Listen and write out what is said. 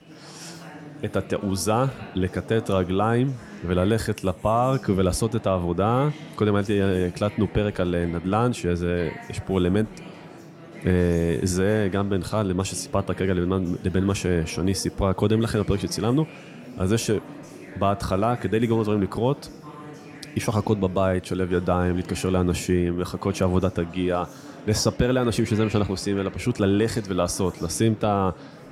את התעוזה לכתת רגליים וללכת לפארק ולעשות את העבודה. קודם yeah. הקלטנו פרק על נדל"ן, שיש פה אלמנט. זה גם בינך למה שסיפרת כרגע לבין, לבין מה ששני סיפרה קודם לכן, הפרק שצילמנו. אז זה שבהתחלה, כדי לגמרי דברים לקרות, אי אפשר לחכות בבית, לשלב ידיים, להתקשר לאנשים, לחכות שהעבודה תגיע, לספר לאנשים שזה מה שאנחנו עושים, אלא פשוט ללכת ולעשות, לשים את